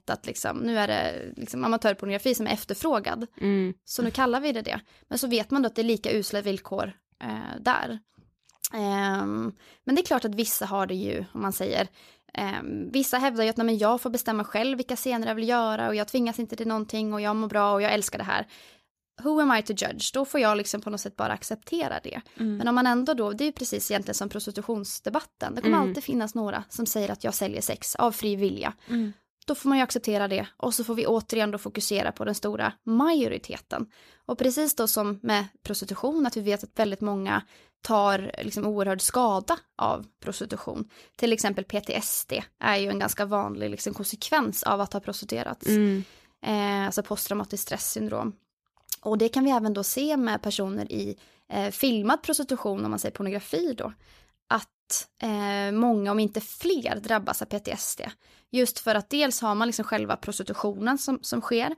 liksom, nu är det liksom amatörpornografi som är efterfrågad. Mm. Så nu kallar vi det det, men så vet man då att det är lika usla villkor eh, där. Um, men det är klart att vissa har det ju, om man säger, um, vissa hävdar ju att nej, men jag får bestämma själv vilka scener jag vill göra och jag tvingas inte till någonting och jag mår bra och jag älskar det här. Who am I to judge? Då får jag liksom på något sätt bara acceptera det. Mm. Men om man ändå då, det är ju precis egentligen som prostitutionsdebatten, det kommer mm. alltid finnas några som säger att jag säljer sex av fri vilja. Mm då får man ju acceptera det och så får vi återigen då fokusera på den stora majoriteten. Och precis då som med prostitution, att vi vet att väldigt många tar liksom oerhörd skada av prostitution. Till exempel PTSD är ju en ganska vanlig liksom konsekvens av att ha prostituerats. Mm. Eh, alltså posttraumatiskt stresssyndrom. Och det kan vi även då se med personer i eh, filmad prostitution, om man säger pornografi då, att Eh, många, om inte fler, drabbas av PTSD. Just för att dels har man liksom själva prostitutionen som, som sker